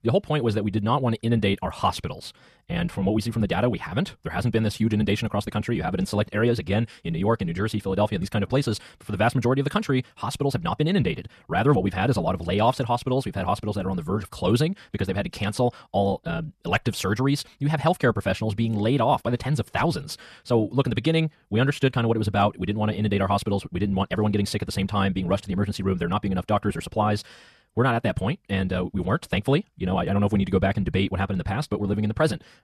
the whole point was that we did not want to inundate our hospitals. And from what we see from the data, we haven't. There hasn't been this huge inundation across the country. You have it in select areas, again, in New York and New Jersey, Philadelphia, and these kind of places. But For the vast majority of the country, hospitals have not been inundated. Rather, what we've had is a lot of layoffs at hospitals. We've had hospitals that are on the verge of closing because they've had to cancel all uh, elective surgeries. You have healthcare professionals being laid off by the tens of thousands. So, look in the beginning we understood kind of what it was about we didn't want to inundate our hospitals we didn't want everyone getting sick at the same time being rushed to the emergency room there not being enough doctors or supplies we're not at that point and uh, we weren't thankfully you know I, I don't know if we need to go back and debate what happened in the past but we're living in the present